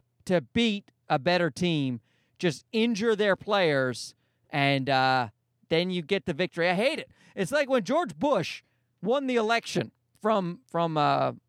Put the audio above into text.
to beat a better team, just injure their players, and uh, then you get the victory. I hate it. It's like when George Bush won the election from from uh,